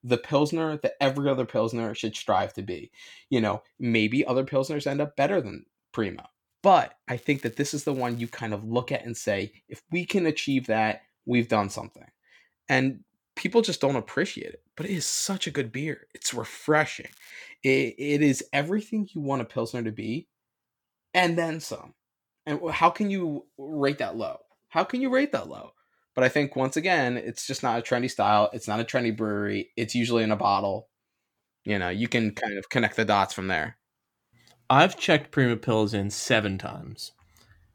the pilsner that every other pilsner should strive to be. You know, maybe other pilsners end up better than Prima, but I think that this is the one you kind of look at and say, if we can achieve that, we've done something, and people just don't appreciate it but it is such a good beer it's refreshing it, it is everything you want a pilsner to be and then some and how can you rate that low how can you rate that low but i think once again it's just not a trendy style it's not a trendy brewery it's usually in a bottle you know you can kind of connect the dots from there i've checked prima pils in seven times